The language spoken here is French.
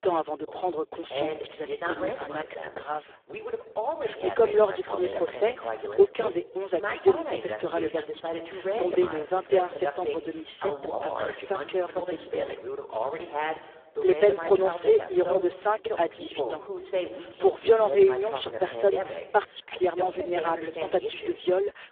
temps avant de prendre conscience qu'ils avaient commis un acte grave. Mais comme lors du premier procès, aucun des onze accusés ne contestera le verdict, tombé le 21 septembre 2007 après cinq heures de délibéré. Les peines prononcées iront de 5 à 18 ans. Pour viol en réunion sur personnes particulièrement vulnérables, tentatives de viol,